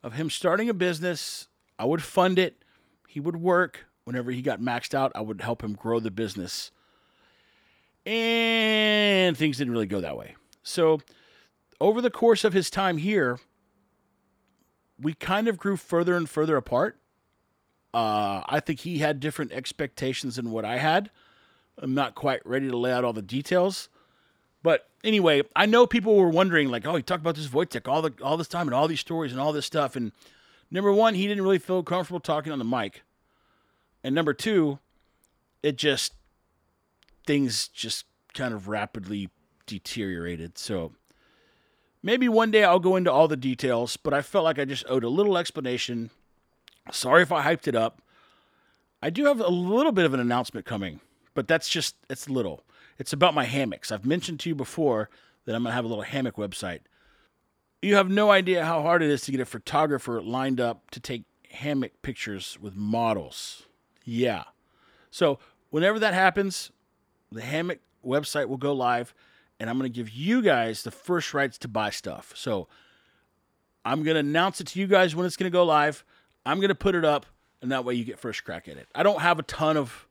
of him starting a business. I would fund it, he would work. Whenever he got maxed out, I would help him grow the business. And things didn't really go that way. So, over the course of his time here, we kind of grew further and further apart. Uh, I think he had different expectations than what I had. I'm not quite ready to lay out all the details, but anyway, I know people were wondering, like, oh, he talked about this Voitik all the all this time and all these stories and all this stuff. And number one, he didn't really feel comfortable talking on the mic. And number two, it just Things just kind of rapidly deteriorated. So maybe one day I'll go into all the details, but I felt like I just owed a little explanation. Sorry if I hyped it up. I do have a little bit of an announcement coming, but that's just, it's little. It's about my hammocks. I've mentioned to you before that I'm gonna have a little hammock website. You have no idea how hard it is to get a photographer lined up to take hammock pictures with models. Yeah. So whenever that happens, the hammock website will go live and i'm going to give you guys the first rights to buy stuff so i'm going to announce it to you guys when it's going to go live i'm going to put it up and that way you get first crack at it i don't have a ton of